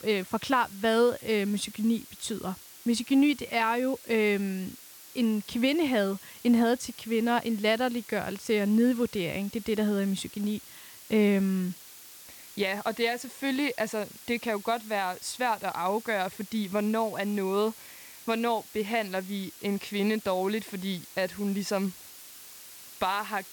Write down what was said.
øh, forklare, hvad øh, misogyni betyder. Misogyni, det er jo øh, en kvindehad, en had til kvinder, en latterliggørelse og nedvurdering. Det er det, der hedder misogyni. misogyni. Øh, Ja, og det er selvfølgelig, altså det kan jo godt være svært at afgøre, fordi hvornår er noget, hvornår behandler vi en kvinde dårligt, fordi at hun ligesom bare har